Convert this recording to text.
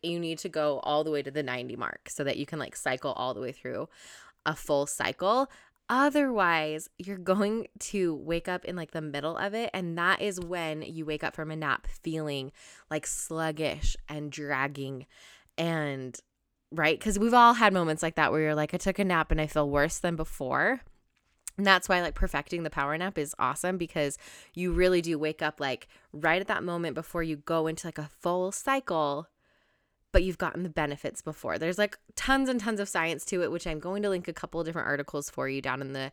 you need to go all the way to the 90 mark so that you can like cycle all the way through a full cycle. Otherwise, you're going to wake up in like the middle of it and that is when you wake up from a nap feeling like sluggish and dragging and right? Cuz we've all had moments like that where you're like I took a nap and I feel worse than before and that's why like perfecting the power nap is awesome because you really do wake up like right at that moment before you go into like a full cycle but you've gotten the benefits before there's like tons and tons of science to it which i'm going to link a couple of different articles for you down in the